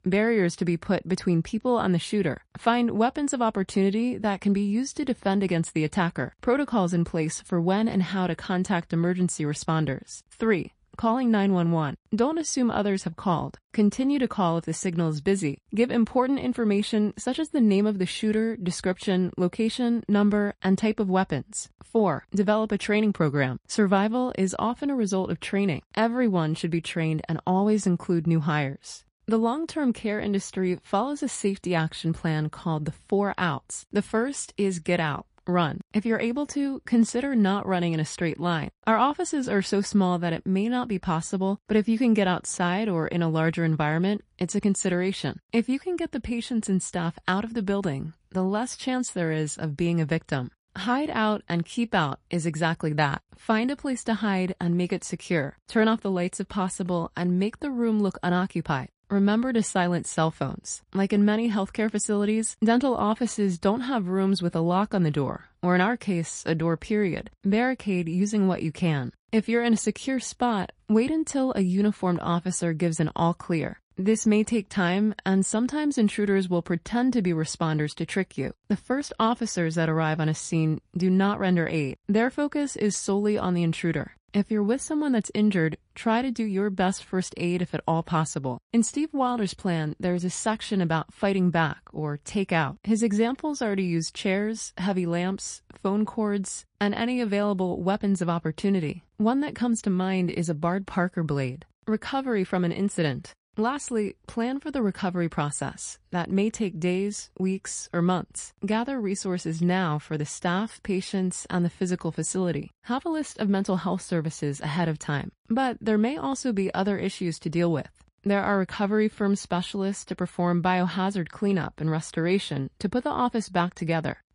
barriers to be put between people and the shooter. Find weapons of opportunity that can be used to defend against the attacker. Protocols in place for when and how to contact emergency responders. 3. Calling 911. Don't assume others have called. Continue to call if the signal is busy. Give important information such as the name of the shooter, description, location, number, and type of weapons. 4. Develop a training program. Survival is often a result of training. Everyone should be trained and always include new hires. The long term care industry follows a safety action plan called the four outs. The first is get out. Run. If you're able to, consider not running in a straight line. Our offices are so small that it may not be possible, but if you can get outside or in a larger environment, it's a consideration. If you can get the patients and staff out of the building, the less chance there is of being a victim. Hide out and keep out is exactly that. Find a place to hide and make it secure. Turn off the lights if possible and make the room look unoccupied. Remember to silence cell phones. Like in many healthcare facilities, dental offices don't have rooms with a lock on the door or in our case, a door period. Barricade using what you can. If you're in a secure spot, wait until a uniformed officer gives an all clear. This may take time and sometimes intruders will pretend to be responders to trick you. The first officers that arrive on a scene do not render aid. Their focus is solely on the intruder. If you're with someone that's injured, try to do your best first aid if at all possible. In Steve Wilder's plan, there is a section about fighting back or take out. His examples are to use chairs, heavy lamps, phone cords, and any available weapons of opportunity. One that comes to mind is a Bard Parker blade, recovery from an incident. Lastly, plan for the recovery process that may take days, weeks, or months. Gather resources now for the staff, patients, and the physical facility. Have a list of mental health services ahead of time. But there may also be other issues to deal with. There are recovery firm specialists to perform biohazard cleanup and restoration to put the office back together.